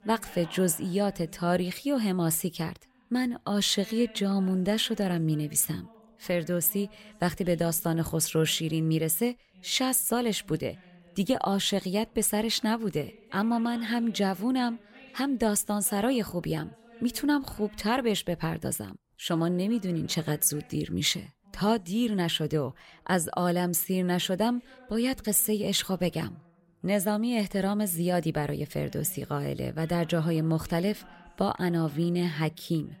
وقف جزئیات تاریخی و حماسی کرد من عاشقی جاموندش رو دارم می نویسم. فردوسی وقتی به داستان خسرو شیرین میرسه شست سالش بوده دیگه عاشقیت به سرش نبوده اما من هم جوونم هم داستان سرای خوبیم میتونم خوبتر بهش بپردازم شما نمیدونین چقدر زود دیر میشه تا دیر نشده و از عالم سیر نشدم باید قصه اشخا بگم نظامی احترام زیادی برای فردوسی قائله و در جاهای مختلف با عناوین حکیم،